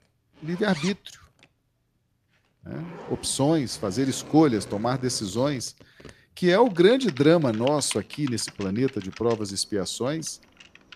livre arbítrio, né? opções, fazer escolhas, tomar decisões. Que é o grande drama nosso aqui nesse planeta de provas e expiações.